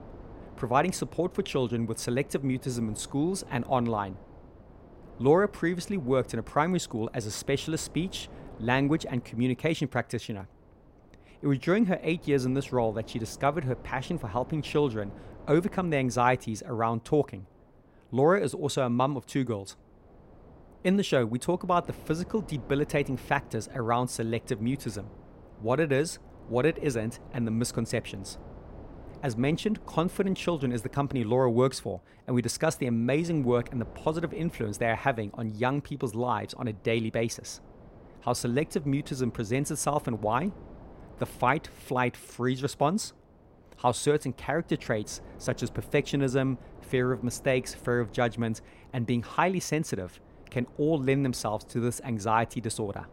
providing support for children with selective mutism in schools and online. Laura previously worked in a primary school as a specialist speech, language, and communication practitioner. It was during her eight years in this role that she discovered her passion for helping children overcome their anxieties around talking. Laura is also a mum of two girls. In the show, we talk about the physical debilitating factors around selective mutism, what it is, what it isn't, and the misconceptions. As mentioned, Confident Children is the company Laura works for, and we discuss the amazing work and the positive influence they are having on young people's lives on a daily basis. How selective mutism presents itself and why, the fight, flight, freeze response, how certain character traits, such as perfectionism, fear of mistakes, fear of judgment, and being highly sensitive, can all lend themselves to this anxiety disorder.